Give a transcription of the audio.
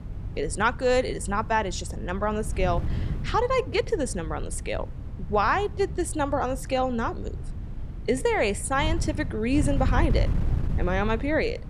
it is not good it is not bad it's just a number on the scale how did I get to this number on the scale why did this number on the scale not move is there a scientific reason behind it am i on my period